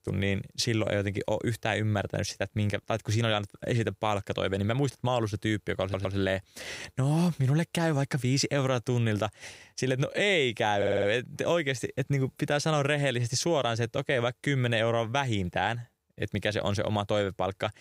niin silloin ei jotenkin ole yhtään ymmärtänyt sitä, että minkä, tai että kun siinä oli annettu esitä niin mä muistan, että mä olin se tyyppi, joka oli no minulle käy vaikka 5 euroa tunnilta. Sille, että no ei käy. Että oikeasti että niin kuin pitää sanoa rehellisesti suoraan se, että okei, vaikka 10 euroa vähintään, että mikä se on se oma toivepalkka,